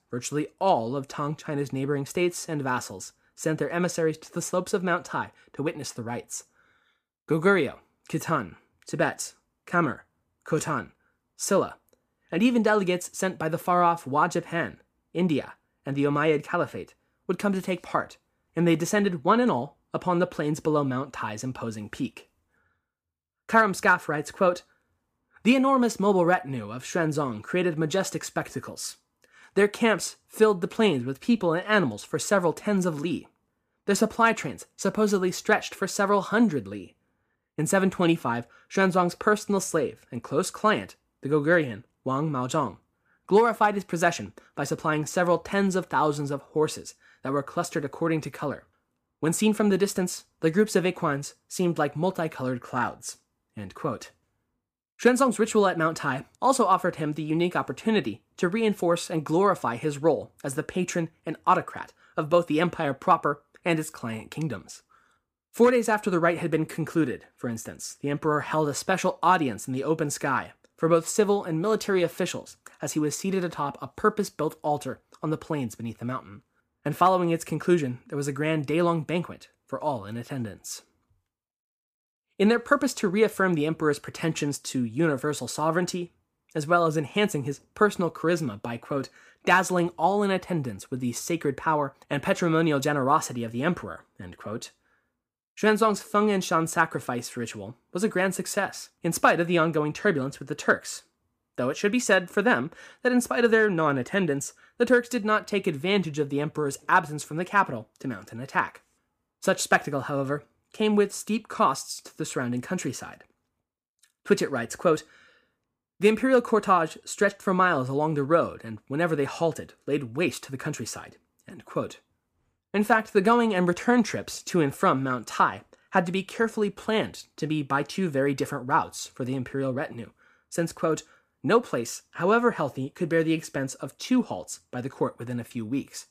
virtually all of Tang China's neighboring states and vassals sent their emissaries to the slopes of Mount Tai to witness the rites. Goguryeo, Kitan, Tibet, Khmer, Khotan, Silla, and even delegates sent by the far off Wajapan, India, and the Umayyad Caliphate would come to take part, and they descended one and all upon the plains below Mount Tai's imposing peak. Karam Skaf writes, quote, the enormous mobile retinue of Xuanzong created majestic spectacles. Their camps filled the plains with people and animals for several tens of li. Their supply trains supposedly stretched for several hundred li. In 725, Xuanzong's personal slave and close client, the Gogurian Wang Maozong, glorified his possession by supplying several tens of thousands of horses that were clustered according to color. When seen from the distance, the groups of equines seemed like multicolored clouds." End quote. Shenzong's ritual at Mount Tai also offered him the unique opportunity to reinforce and glorify his role as the patron and autocrat of both the empire proper and its client kingdoms. Four days after the rite had been concluded, for instance, the emperor held a special audience in the open sky for both civil and military officials as he was seated atop a purpose-built altar on the plains beneath the mountain. And following its conclusion, there was a grand day-long banquet for all in attendance. In their purpose to reaffirm the emperor's pretensions to universal sovereignty, as well as enhancing his personal charisma by, quote, dazzling all in attendance with the sacred power and patrimonial generosity of the emperor, end quote, Xuanzong's Feng and Shan sacrifice ritual was a grand success, in spite of the ongoing turbulence with the Turks. Though it should be said, for them, that in spite of their non-attendance, the Turks did not take advantage of the emperor's absence from the capital to mount an attack. Such spectacle, however came with steep costs to the surrounding countryside. Twitchett writes, quote, "...the imperial cortege stretched for miles along the road, and whenever they halted, laid waste to the countryside." End quote. In fact, the going and return trips to and from Mount Tai had to be carefully planned to be by two very different routes for the imperial retinue, since, quote, "...no place, however healthy, could bear the expense of two halts by the court within a few weeks."